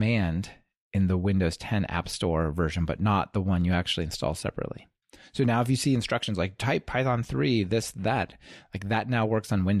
in the Windows 10 App Store version, but not the one you actually install separately. So now if you see instructions like type Python 3, this, that, like that now works on